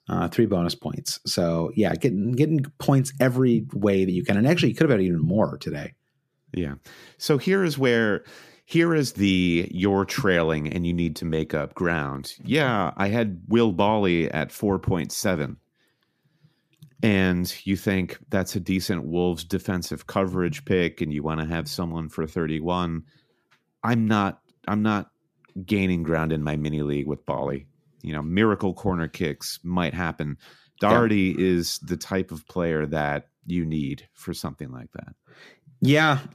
uh, three bonus points. So yeah, getting, getting points every way that you can, and actually he could have had even more today. Yeah. So here is where here is the you're trailing and you need to make up ground. Yeah, I had Will Bali at four point seven and you think that's a decent wolves defensive coverage pick and you want to have someone for 31, I'm not, I'm not gaining ground in my mini league with Bali, you know, miracle corner kicks might happen. Daugherty yeah. is the type of player that you need for something like that. Yeah.